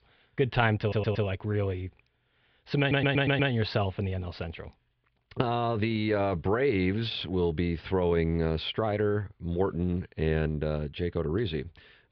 good time to like really cement yourself in the NL Central. Uh, the uh, Braves will be throwing uh, Strider, Morton, and uh, Jake Odorizzi,